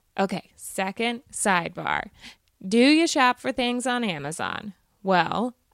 Okay, second sidebar Do you shop for things on Amazon? Well,